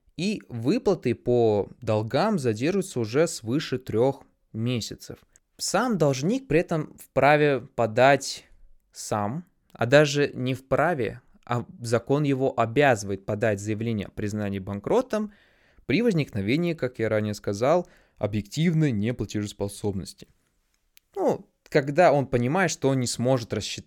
и выплаты по долгам задерживаются уже свыше трех месяцев. Сам должник при этом вправе подать сам а даже не вправе, а закон его обязывает подать заявление о признании банкротом при возникновении, как я ранее сказал, объективной неплатежеспособности. Ну, когда он понимает, что он не сможет